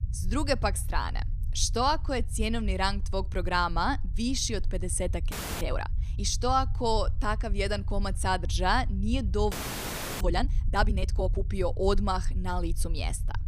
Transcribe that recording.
S druge pak strane, što ako je cjenovni rang tvog programa viši od 50 eura? I što ako takav jedan komad sadrža nije dovoljan da bi netko kupio odmah na licu mjesta?